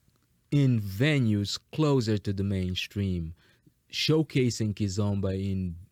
in venues closer to the mainstream, showcasing Kizomba in